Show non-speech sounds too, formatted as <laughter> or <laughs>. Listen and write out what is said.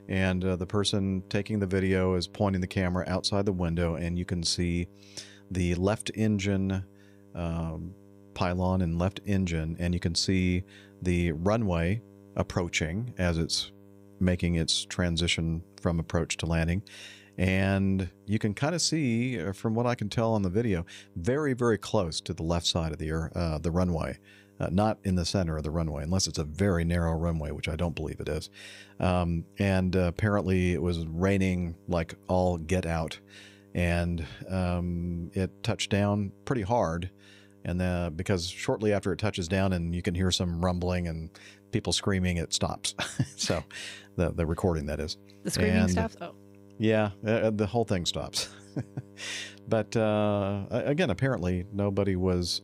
and uh, the person taking the video is pointing the camera outside the window, and you can see the left engine um, pylon and left engine, and you can see the runway approaching as it's making its transition from approach to landing. And you can kind of see, from what I can tell on the video, very, very close to the left side of the uh, the runway, uh, not in the center of the runway, unless it's a very narrow runway, which I don't believe it is. Um, and uh, apparently, it was raining like all get out, and um, it touched down pretty hard. And uh, because shortly after it touches down, and you can hear some rumbling and people screaming, it stops. <laughs> so the the recording that is the screaming and, stops. Oh. Yeah, the whole thing stops. <laughs> but uh again apparently nobody was